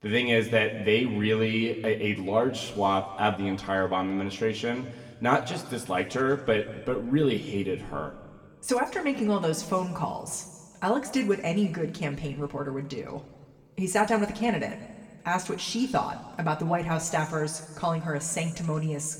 the thing is that they really a, a large swath of the entire Obama administration not just disliked her but but really hated her. So after making all those phone calls, Alex did what any good campaign reporter would do. He sat down with a candidate asked what she thought about the white house staffers calling her a sanctimonious